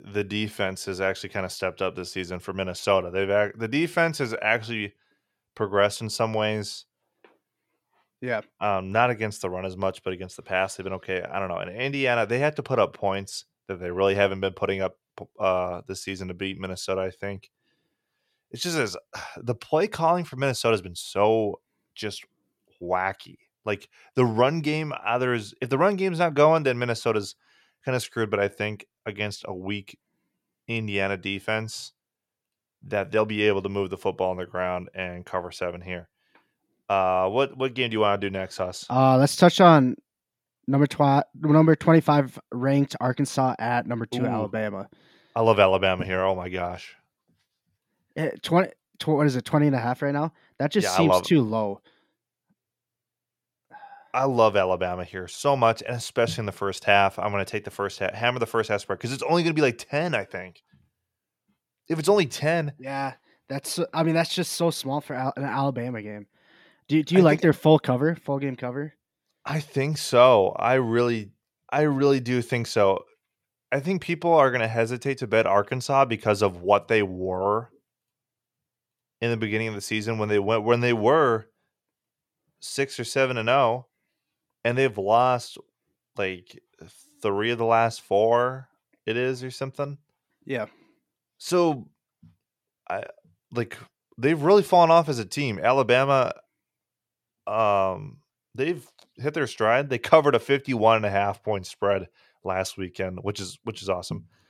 the defense has actually kind of stepped up this season for Minnesota. They the defense has actually progressed in some ways. Yeah. Um, not against the run as much, but against the pass, they've been okay. I don't know. And Indiana, they had to put up points that they really haven't been putting up uh, this season to beat Minnesota, I think. It's just as the play calling for Minnesota has been so just wacky. Like the run game others if the run game's not going, then Minnesota's kind of screwed but i think against a weak indiana defense that they'll be able to move the football on the ground and cover seven here uh what what game do you want to do next Huss? uh let's touch on number twi- number 25 ranked arkansas at number two Ooh. alabama i love alabama here oh my gosh 20, 20 what is it 20 and a half right now that just yeah, seems I too it. low I love Alabama here so much, and especially in the first half, I'm going to take the first half, hammer the first half spread because it's only going to be like ten, I think. If it's only ten, yeah, that's. I mean, that's just so small for an Alabama game. Do Do you like their full cover, full game cover? I think so. I really, I really do think so. I think people are going to hesitate to bet Arkansas because of what they were in the beginning of the season when they went when they were six or seven and zero. And they've lost like three of the last four, it is, or something. Yeah. So I like they've really fallen off as a team. Alabama um they've hit their stride. They covered a fifty one and a half point spread last weekend, which is which is awesome.